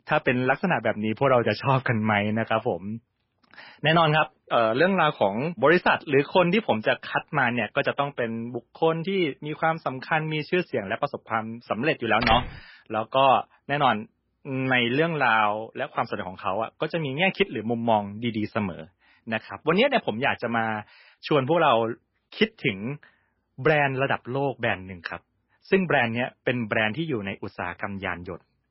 ถ้าเป็นลักษณะแบบนี้พวกเราจะชอบกันไหมนะครับผมแน่นอนครับเรื่องราวของบริษัทหรือคนที่ผมจะคัดมาเนี่ยก็จะต้องเป็นบุคคลที่มีความสําคัญมีชื่อเสียงและประสบความสําเร็จอยู่แล้วเนาะแล้วก็แน่นอนในเรื่องราวและความสำเร็จของเขาอ่ะก็จะมีแง่คิดหรือมุมมองดีๆเสมอนะครับวันนี้เนี่ยผมอยากจะมาชวนพวกเราคิดถึงแบรนด์ระดับโลกแบรนด์หนึ่งครับซึ่งแบรนด์นี้เป็นแบรนด์ที่อยู่ในอุตสาหกรรมยานยนต์